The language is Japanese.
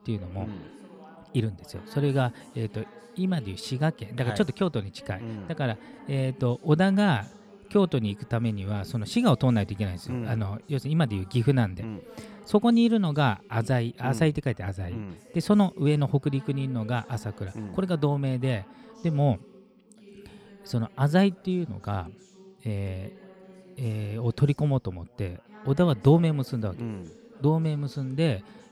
ていうのもいるんですよ。それが、えー、と今でいう滋賀県だからちょっと京都に近い。はいうん、だから、えー、と織田が京都に行くためにはその滋賀を通らないといけないんですよ、うんあの。要するに今でいう岐阜なんで。うん、そこにいるのが浅井浅井って書いて浅井。うん、でその上の北陸にいるのが浅倉。うん、これが同盟ででもその浅井っていうのが、えーえー、を取り込もうと思って田は同盟結んだわけ、うん、同盟結んで